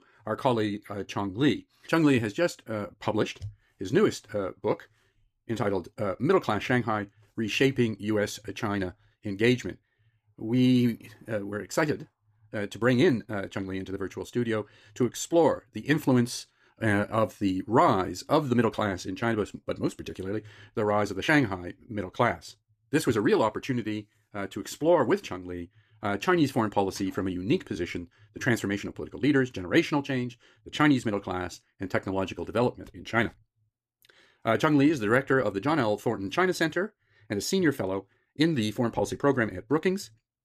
Our colleague uh, Chung Li. Chung Li has just uh, published his newest uh, book entitled uh, Middle Class Shanghai Reshaping US China Engagement. We uh, were excited uh, to bring in uh, Chung Li into the virtual studio to explore the influence. Uh, of the rise of the middle class in China, but most particularly the rise of the Shanghai middle class. This was a real opportunity uh, to explore with Cheng Li uh, Chinese foreign policy from a unique position, the transformation of political leaders, generational change, the Chinese middle class, and technological development in China. Uh, chung lee is the director of the john l thornton china center and a senior fellow in the foreign policy program at brookings.